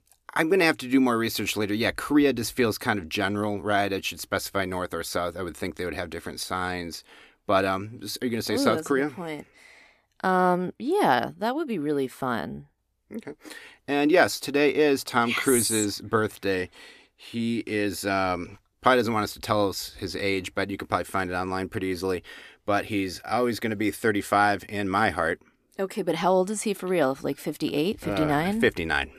I'm gonna to have to do more research later yeah Korea just feels kind of general right I should specify north or south I would think they would have different signs but um, are you gonna say oh, South that's Korea good point. um yeah that would be really fun okay and yes today is Tom yes. Cruise's birthday he is um, probably doesn't want us to tell us his age but you could probably find it online pretty easily but he's always going to be 35 in my heart okay but how old is he for real like 58 59 uh, 59